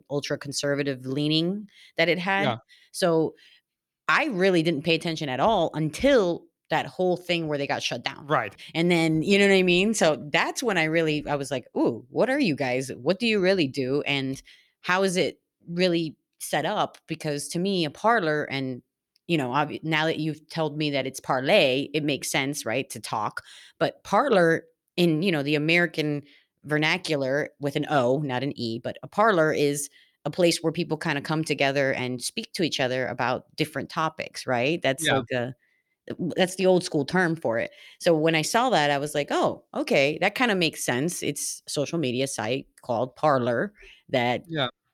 ultra conservative leaning that it had yeah. so i really didn't pay attention at all until that whole thing where they got shut down right and then you know what i mean so that's when i really i was like ooh what are you guys what do you really do and how is it really set up because to me a parlor and you know obvi- now that you've told me that it's parlay it makes sense right to talk but parlor in you know the american vernacular with an o not an e but a parlor is a place where people kind of come together and speak to each other about different topics right that's yeah. like a, that's the old school term for it so when i saw that i was like oh okay that kind of makes sense it's a social media site called parlor that yeah.